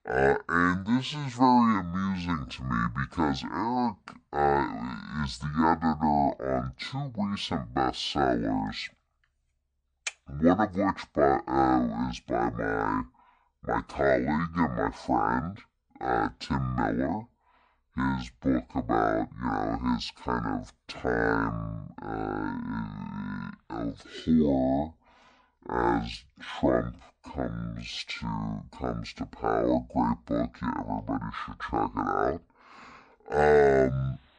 uh, and this is very amusing to me because Eric uh, is the editor on two recent bestsellers, one of which by, uh, is by my my colleague and my friend uh, Tim Miller, his book about you know his kind of time uh, of horror. As Trump comes to comes to power, great book. Everybody should check it out. Um,